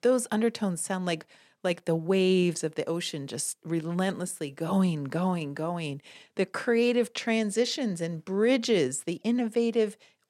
those undertones sound like like the waves of the ocean just relentlessly going going going the creative transitions and bridges the innovative